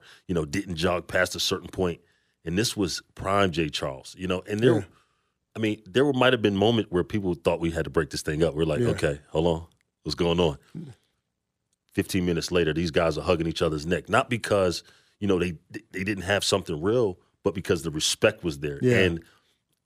you know, didn't jog past a certain point. And this was prime Jay Charles. You know, and there, yeah. I mean, there might have been moments where people thought we had to break this thing up. We're like, yeah. okay, hold on, what's going on? 15 minutes later, these guys are hugging each other's neck. Not because, you know, they they didn't have something real, but because the respect was there. Yeah. And